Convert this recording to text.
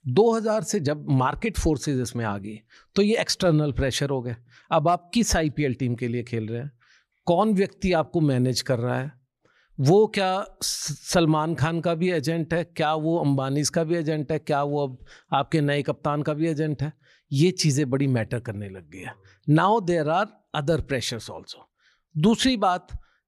2000 से जब market forces इसमें आ गई तो ये एक्सटर्नल प्रेशर हो गए अब आप किस आई टीम के लिए खेल रहे हैं कौन व्यक्ति आपको मैनेज कर रहा है वो क्या सलमान खान का भी एजेंट है क्या वो अम्बानी का भी एजेंट है क्या वो अब आपके नए कप्तान का भी एजेंट है ये चीज़ें बड़ी मैटर करने लग गई है now there are other pressures also दूसरी बात